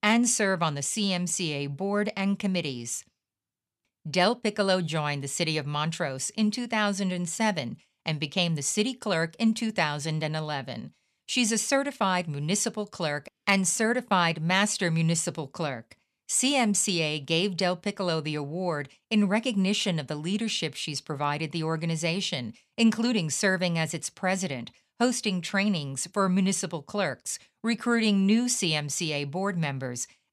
and serve on the CMCA board and committees. Del Piccolo joined the City of Montrose in 2007 and became the City Clerk in 2011. She's a certified municipal clerk and certified master municipal clerk. CMCA gave Del Piccolo the award in recognition of the leadership she's provided the organization, including serving as its president, hosting trainings for municipal clerks, recruiting new CMCA board members,